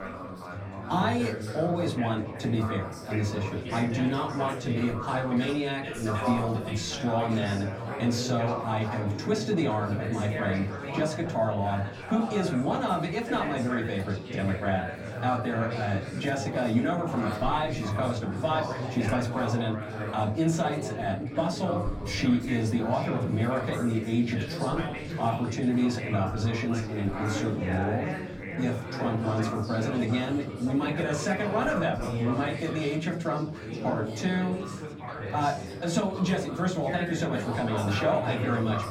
I always want to be fair on this issue. I do not want to be a pyromaniac in a field of straw men, and so I have twisted the arm of my friend. Jessica Tarlov, who is one of, if not my very favorite Democrat out there. Uh, Jessica, you know her from The Five. She's a co host of The Five. She's vice president of insights at Bustle. She is the author of America in the Age of Trump Opportunities and Oppositions in an Uncertain World. If Trump runs for president again, we might get a second run of that book. We might get The Age of Trump, part two. Uh, so, Jesse, first of all, thank you so much for coming on the show. I very much